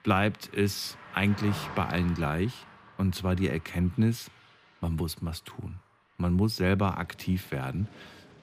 bleibt es eigentlich bei allen gleich. Und zwar die Erkenntnis, man muss was tun. Man muss selber aktiv werden.